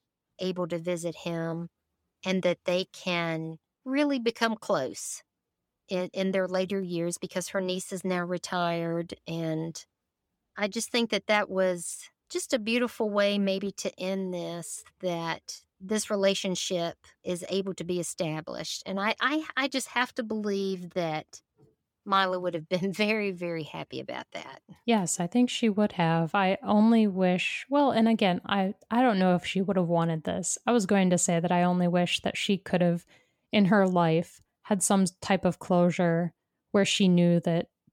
able to visit him and that they can really become close in, in their later years because her niece is now retired and i just think that that was just a beautiful way maybe to end this that this relationship is able to be established and i, I, I just have to believe that mila would have been very very happy about that yes i think she would have i only wish well and again I, I don't know if she would have wanted this i was going to say that i only wish that she could have in her life had some type of closure where she knew that